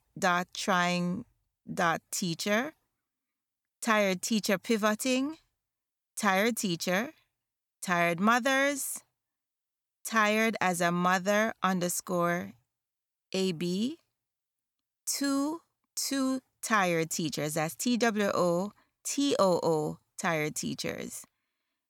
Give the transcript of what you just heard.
trying teacher, tired teacher pivoting, tired teacher, tired mothers, tired as a mother underscore AB, two, two tired teachers, that's T W O T O O, tired teachers.